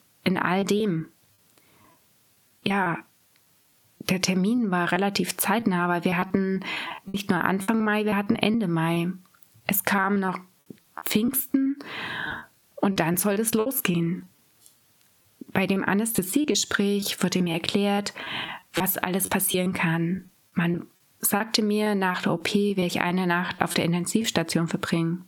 in all dem? Ja, der Termin war relativ zeitnah, weil wir hatten nicht nur Anfang Mai, wir hatten Ende Mai. Es kam noch Pfingsten und dann sollte es losgehen. Bei dem Anästhesiegespräch wurde mir erklärt, was alles passieren kann. Man sagte mir, nach der OP werde ich eine Nacht auf der Intensivstation verbringen.